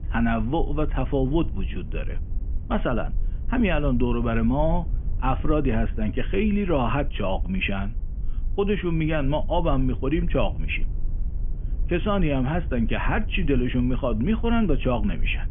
تنوع و تفاوت وجود داره. مثلا همین الان دور بر ما افرادی هستند که خیلی راحت چاق میشن. خودشون میگن ما آبم میخوریم چاق میشیم. کسانی هم هستن که هر چی دلشون میخواد میخورن و چاق نمیشن.